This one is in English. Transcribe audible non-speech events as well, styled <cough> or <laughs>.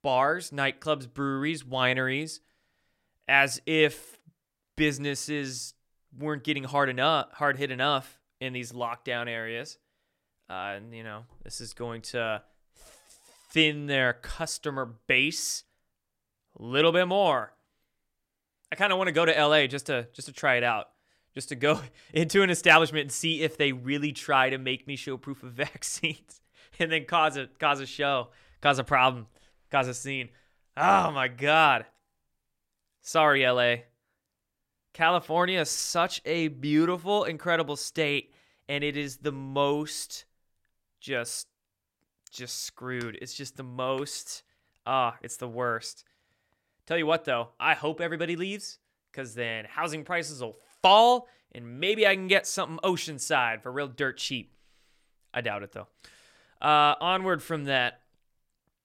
bars nightclubs breweries wineries as if businesses weren't getting hard enough hard hit enough in these lockdown areas uh, and you know this is going to their customer base a little bit more i kind of want to go to la just to just to try it out just to go into an establishment and see if they really try to make me show proof of vaccines <laughs> and then cause a cause a show cause a problem cause a scene oh my god sorry la california is such a beautiful incredible state and it is the most just just screwed. It's just the most. Ah, uh, it's the worst. Tell you what though, I hope everybody leaves, because then housing prices will fall, and maybe I can get something oceanside for real dirt cheap. I doubt it though. Uh onward from that.